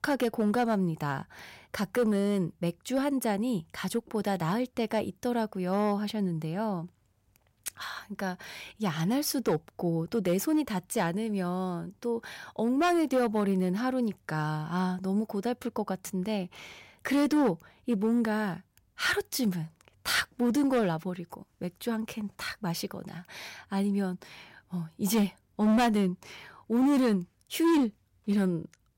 공감합니다. 가끔은 맥주 한 잔이 가족보다 나을 때가 있더라고요 하셨는데요. 아, 그러니까 이안할 수도 없고 또내 손이 닿지 않으면 또 엉망이 되어 버리는 하루니까 아 너무 고달플 것 같은데 그래도 이 뭔가 하루쯤은 탁 모든 걸놔 버리고 맥주 한캔탁 마시거나 아니면 어 이제 엄마는 오늘은 휴일 이런.